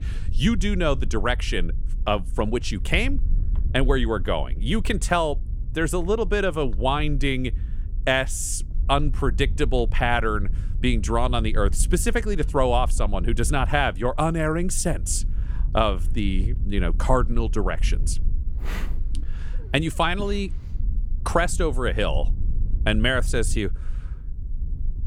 you do know the direction of from which you came and where you are going. you can tell there's a little bit of a winding s unpredictable pattern being drawn on the earth specifically to throw off someone who does not have your unerring sense of the you know cardinal directions and you finally crest over a hill and marith says to you